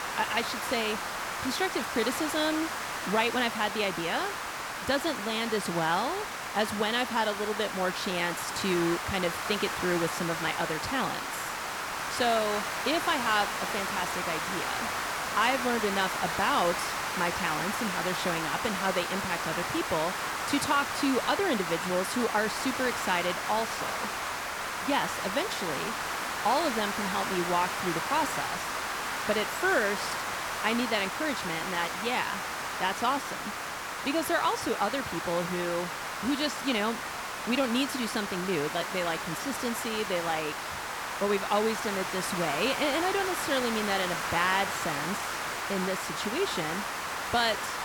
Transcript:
I-, I should say, constructive criticism, right when I've had the idea, doesn't land as well as when I've had a little bit more chance to kind of think it through with some of my other talents. So, if i have a fantastic idea i've learned enough about my talents and how they're showing up and how they impact other people to talk to other individuals who are super excited also yes eventually all of them can help me walk through the process but at first i need that encouragement and that yeah that's awesome because there are also other people who who just you know we don't need to do something new like they like consistency they like but well, we've always done it this way and i don't necessarily mean that in a bad sense in this situation but